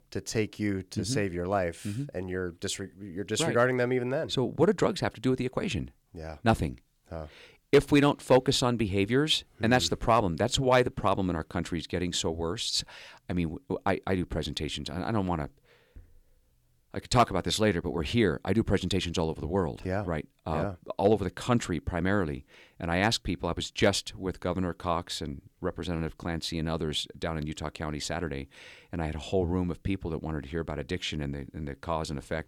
to take you to mm-hmm. save your life, mm-hmm. and you're, disre- you're disregarding right. them even then. So, what do drugs have to do with the equation? Yeah, nothing. Huh. If we don't focus on behaviors, and that's mm-hmm. the problem, that's why the problem in our country is getting so worse. I mean, I, I do presentations. I, I don't want to, I could talk about this later, but we're here. I do presentations all over the world, yeah. right? Uh, yeah. All over the country, primarily. And I ask people, I was just with Governor Cox and Representative Clancy and others down in Utah County Saturday, and I had a whole room of people that wanted to hear about addiction and the, and the cause and